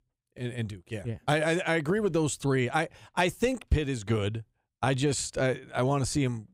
and, and Duke. Yeah, yeah. I, I I agree with those three. I I think Pitt is good. I just I, I want to see them